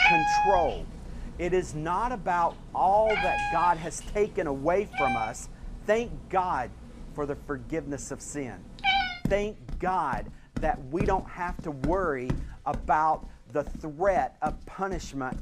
control. It is not about all that God has taken away from us. Thank God. For the forgiveness of sin. Thank God that we don't have to worry about the threat of punishment